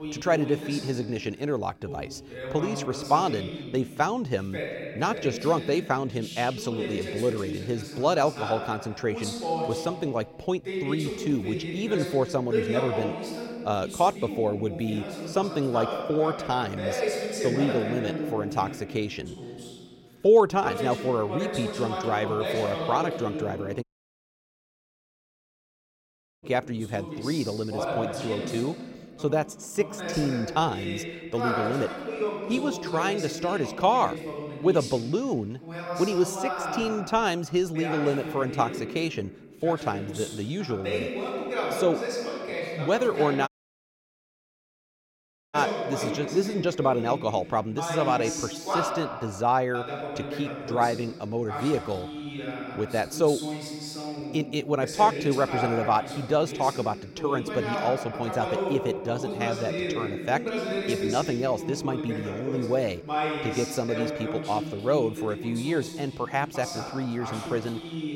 to try to defeat his ignition interlock device, police responded. They found him not just drunk, they found him absolutely obliterated. His blood alcohol concentration was something like 0.32, which, even for someone who's never been uh, caught before, would be something like four times the legal limit for intoxication. Four times. Now, for a repeat drunk driver, for a chronic drunk driver, I think after you've had three, the limit is 0.02. So that's 16 times the legal limit he was trying to start his car with a balloon when he was 16 times his legal limit for intoxication four times the, the usual limit so whether or not this is just this isn't just about an alcohol problem this is about a persistent desire to keep driving a motor vehicle with that so in, it, when i've talked to representative ott he does talk about deterrence but he also points out that if it doesn't have that deterrent effect if nothing else this might be the only way to get some of these people off the road for a few years. And perhaps after three years in prison,